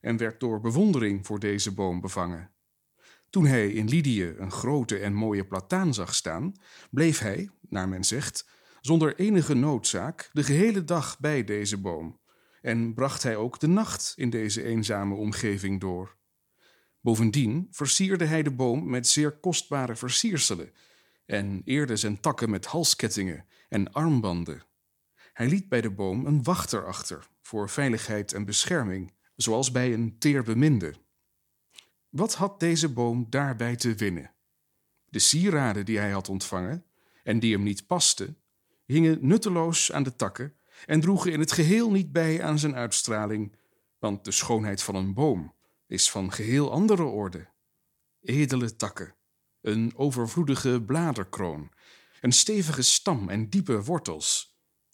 en werd door bewondering voor deze boom bevangen. Toen hij in Lidië een grote en mooie plataan zag staan, bleef hij, naar men zegt, zonder enige noodzaak de gehele dag bij deze boom. En bracht hij ook de nacht in deze eenzame omgeving door. Bovendien versierde hij de boom met zeer kostbare versierselen en eerde zijn takken met halskettingen en armbanden. Hij liet bij de boom een wachter achter voor veiligheid en bescherming, zoals bij een teerbeminde. Wat had deze boom daarbij te winnen? De sieraden die hij had ontvangen en die hem niet pasten, hingen nutteloos aan de takken en droegen in het geheel niet bij aan zijn uitstraling... want de schoonheid van een boom is van geheel andere orde. Edele takken, een overvloedige bladerkroon... een stevige stam en diepe wortels...